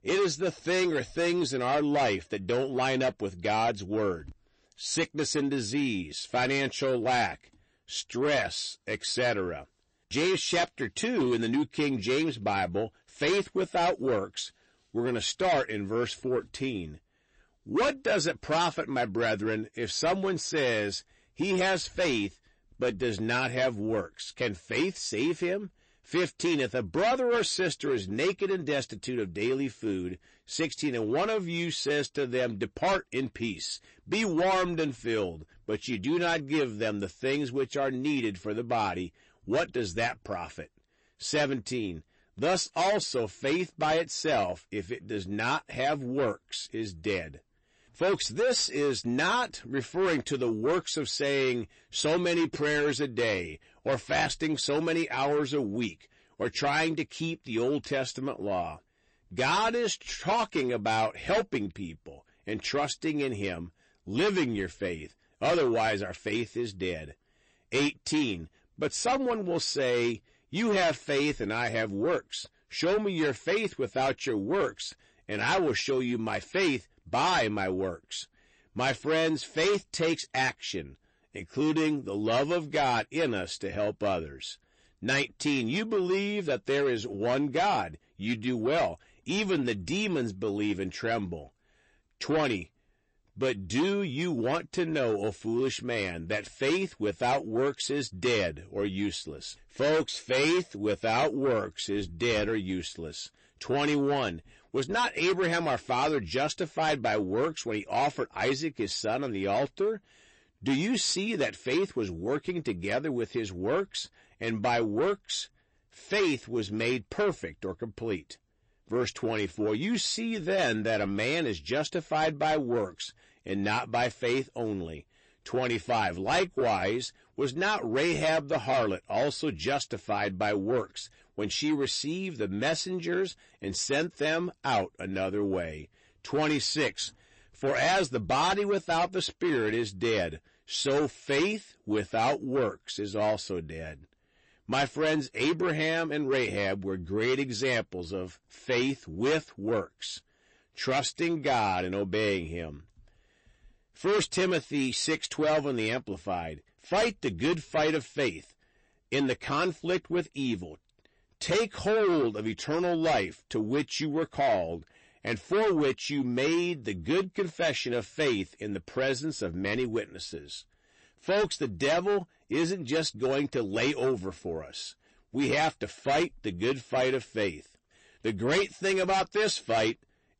It is the thing or things in our life that don't line up with God's Word sickness and disease, financial lack. Stress, etc. James chapter 2 in the New King James Bible, faith without works. We're going to start in verse 14. What does it profit, my brethren, if someone says he has faith but does not have works? Can faith save him? 15. If a brother or sister is naked and destitute of daily food, 16. And one of you says to them, Depart in peace, be warmed and filled, but you do not give them the things which are needed for the body. What does that profit? 17. Thus also, faith by itself, if it does not have works, is dead. Folks, this is not referring to the works of saying so many prayers a day, or fasting so many hours a week, or trying to keep the Old Testament law. God is talking about helping people and trusting in Him, living your faith. Otherwise, our faith is dead. 18. But someone will say, You have faith and I have works. Show me your faith without your works, and I will show you my faith by my works. My friends, faith takes action, including the love of God in us to help others. 19. You believe that there is one God, you do well. Even the demons believe and tremble. 20. But do you want to know, O foolish man, that faith without works is dead or useless? Folks, faith without works is dead or useless. 21. Was not Abraham our father justified by works when he offered Isaac his son on the altar? Do you see that faith was working together with his works, and by works faith was made perfect or complete? Verse 24 You see then that a man is justified by works, and not by faith only. 25 Likewise, was not Rahab the harlot also justified by works, when she received the messengers and sent them out another way? 26 For as the body without the spirit is dead, so faith without works is also dead. My friends Abraham and Rahab were great examples of faith with works, trusting God and obeying Him. First Timothy 6:12 on the amplified, Fight the good fight of faith in the conflict with evil. Take hold of eternal life to which you were called, and for which you made the good confession of faith in the presence of many witnesses. Folks, the devil, isn't just going to lay over for us. We have to fight the good fight of faith. The great thing about this fight